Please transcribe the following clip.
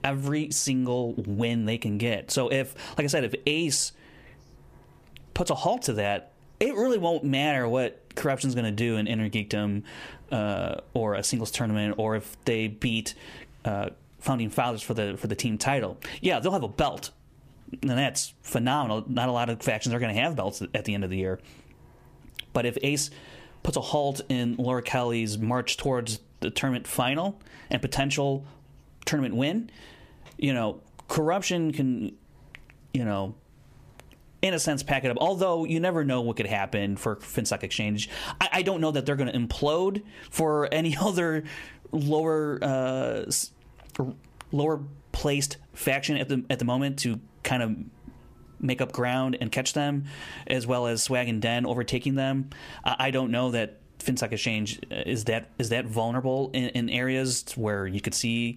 every single win they can get so if like i said if ace puts a halt to that it really won't matter what corruption's going to do in Inner Geekdom, uh or a singles tournament or if they beat uh, founding fathers for the for the team title yeah they'll have a belt and that's phenomenal. Not a lot of factions are going to have belts at the end of the year. But if Ace puts a halt in Laura Kelly's march towards the tournament final and potential tournament win, you know corruption can, you know, in a sense pack it up. Although you never know what could happen for Finsock Exchange. I, I don't know that they're going to implode for any other lower, uh, lower placed faction at the at the moment to. Kind of make up ground and catch them, as well as Swag and Den overtaking them. I don't know that FinSac Exchange is that is that vulnerable in, in areas where you could see